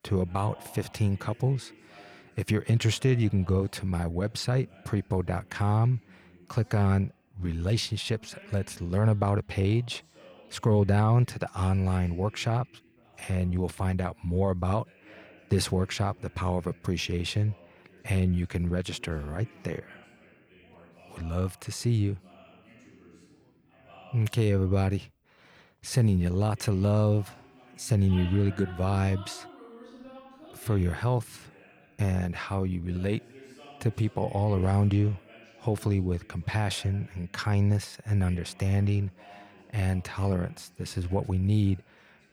to about 15 couples. If you're interested, you can go to my website, prepo.com, click on relationships. Let's learn about a page. Scroll down to the online workshop, and you will find out more about. This workshop, The Power of Appreciation, and you can register right there. We'd love to see you. Okay, everybody, sending you lots of love, sending you really good vibes for your health and how you relate to people all around you, hopefully with compassion and kindness and understanding and tolerance. This is what we need